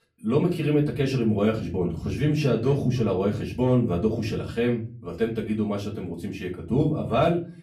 לא מכירים את הקשר עם רואה החשבון, חושבים שהדוח הוא של הרואה חשבון והדוח הוא שלכם ואתם תגידו מה שאתם רוצים שיהיה כתוב, אבל